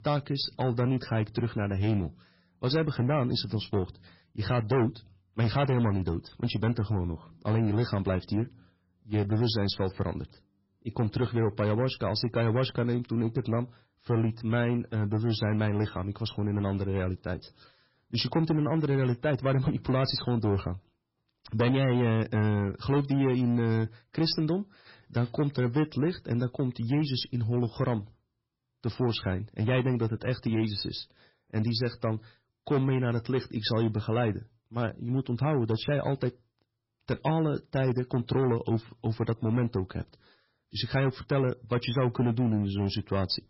taak is. Al dan niet ga ik terug naar de hemel. Wat ze hebben gedaan is het als volgt. Je gaat dood, maar je gaat helemaal niet dood. Want je bent er gewoon nog. Alleen je lichaam blijft hier... Je bewustzijnsveld verandert. Ik kom terug weer op Ayahuasca. Als ik Ayahuasca neem toen ik het nam. Verliet mijn uh, bewustzijn, mijn lichaam. Ik was gewoon in een andere realiteit. Dus je komt in een andere realiteit. Waar de manipulaties gewoon doorgaan. Ben jij, uh, uh, die je in uh, christendom? Dan komt er wit licht. En dan komt Jezus in hologram tevoorschijn. En jij denkt dat het echte Jezus is. En die zegt dan. Kom mee naar het licht. Ik zal je begeleiden. Maar je moet onthouden dat jij altijd ten alle tijden controle over, over dat moment ook hebt. Dus ik ga je ook vertellen wat je zou kunnen doen in zo'n situatie.